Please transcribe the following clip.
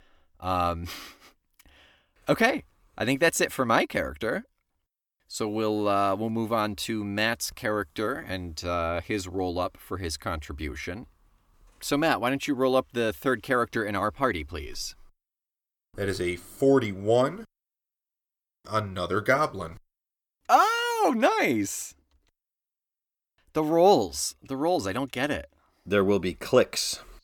Okay, I think that's it for my character. So we'll uh, we'll move on to Matt's character and uh, his roll up for his contribution. So Matt, why don't you roll up the third character in our party, please? That is a forty-one. Another goblin. Oh nice. The rolls. The rolls, I don't get it. There will be clicks.